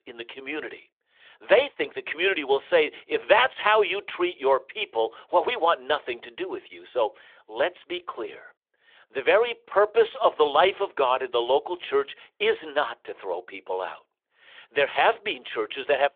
in the community. They think the community will say, if that's how you treat your people, well, we want nothing to do with you. So let's be clear. The very purpose of the life of God in the local church is not to throw people out. There have been churches that have